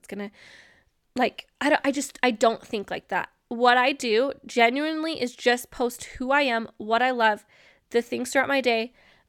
going to like i don't i just i don't think like that what i do genuinely is just post who i am what i love the things throughout my day